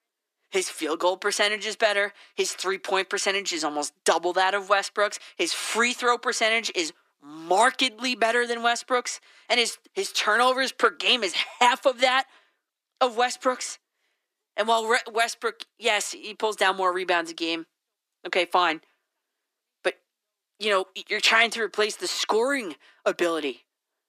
his field goal percentage is better. His three point percentage is almost double that of Westbrook's. His free throw percentage is markedly better than Westbrook's. And his, his turnovers per game is half of that of Westbrook's. And while Re- Westbrook, yes, he pulls down more rebounds a game. Okay, fine. But, you know, you're trying to replace the scoring ability